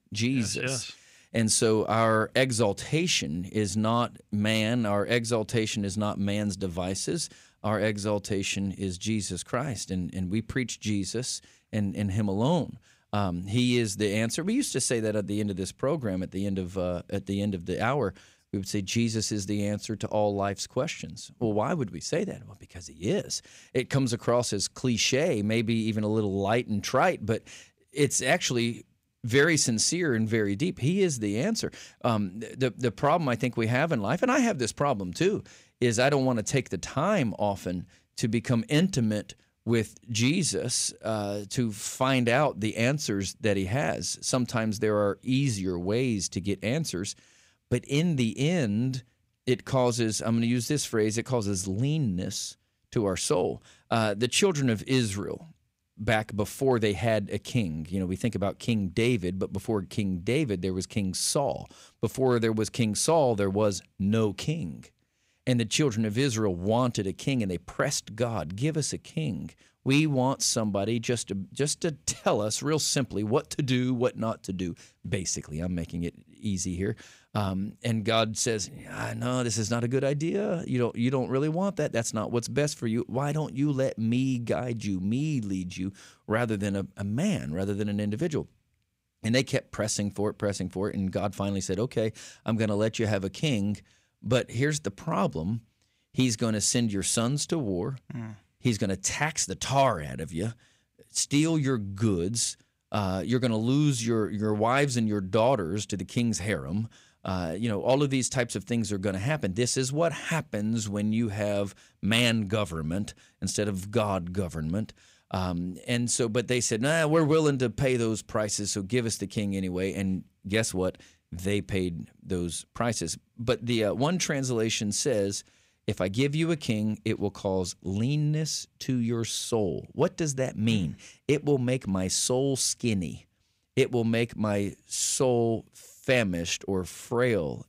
jesus yes, yes. And so our exaltation is not man. Our exaltation is not man's devices. Our exaltation is Jesus Christ, and, and we preach Jesus and, and Him alone. Um, he is the answer. We used to say that at the end of this program, at the end of uh, at the end of the hour, we would say Jesus is the answer to all life's questions. Well, why would we say that? Well, because He is. It comes across as cliche, maybe even a little light and trite, but it's actually. Very sincere and very deep. He is the answer. Um, the the problem I think we have in life, and I have this problem too, is I don't want to take the time often to become intimate with Jesus uh, to find out the answers that He has. Sometimes there are easier ways to get answers, but in the end, it causes. I'm going to use this phrase. It causes leanness to our soul. Uh, the children of Israel back before they had a king you know we think about king david but before king david there was king saul before there was king saul there was no king and the children of Israel wanted a king and they pressed God, give us a king. We want somebody just to, just to tell us, real simply, what to do, what not to do. Basically, I'm making it easy here. Um, and God says, yeah, No, this is not a good idea. You don't, you don't really want that. That's not what's best for you. Why don't you let me guide you, me lead you, rather than a, a man, rather than an individual? And they kept pressing for it, pressing for it. And God finally said, Okay, I'm going to let you have a king. But here's the problem. He's going to send your sons to war. Mm. He's going to tax the tar out of you, steal your goods. Uh, you're going to lose your, your wives and your daughters to the king's harem. Uh, you know, all of these types of things are going to happen. This is what happens when you have man government instead of God government. Um, and so, but they said, nah, we're willing to pay those prices, so give us the king anyway. And guess what? They paid those prices, but the uh, one translation says, "If I give you a king, it will cause leanness to your soul." What does that mean? It will make my soul skinny. It will make my soul famished or frail,